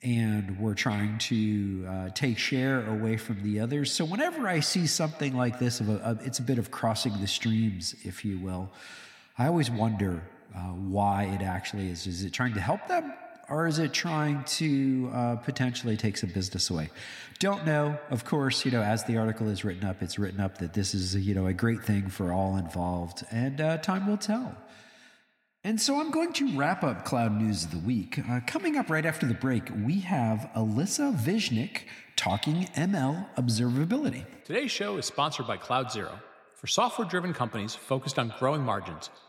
and were trying to uh, take share away from the others? So whenever I see something like this, of it's a bit of crossing the streams, if you will, I always wonder uh, why it actually is. Is it trying to help them? or is it trying to uh, potentially take some business away don't know of course you know as the article is written up it's written up that this is you know a great thing for all involved and uh, time will tell and so i'm going to wrap up cloud news of the week uh, coming up right after the break we have alyssa vishnik talking ml observability today's show is sponsored by cloud zero for software-driven companies focused on growing margins